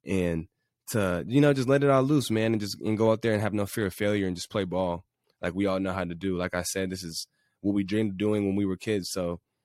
And to you know just let it all loose, man, and just and go out there and have no fear of failure and just play ball like we all know how to do. Like I said, this is what we dreamed of doing when we were kids. So